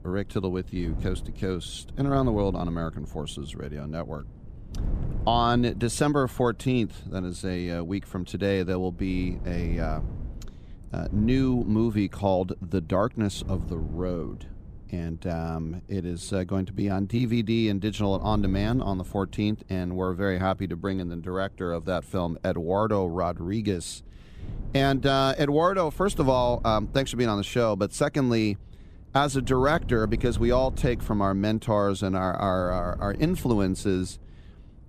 Rick Tittle with you, coast to coast and around the world on American Forces Radio Network. On December 14th, that is a week from today, there will be a uh, uh, new movie called The Darkness of the Road. And um, it is uh, going to be on DVD and digital and on demand on the 14th. And we're very happy to bring in the director of that film, Eduardo Rodriguez. And uh, Eduardo, first of all, um, thanks for being on the show. But secondly, as a director, because we all take from our mentors and our, our, our, our influences,